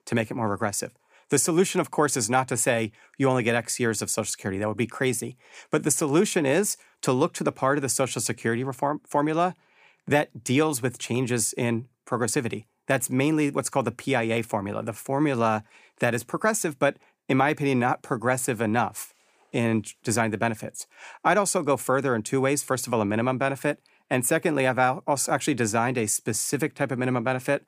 to make it more regressive. The solution of course is not to say you only get x years of Social Security. That would be crazy. But the solution is to look to the part of the Social Security reform formula that deals with changes in progressivity. That's mainly what's called the PIA formula, the formula that is progressive, but in my opinion, not progressive enough in designing the benefits. I'd also go further in two ways. First of all, a minimum benefit. And secondly, I've also actually designed a specific type of minimum benefit.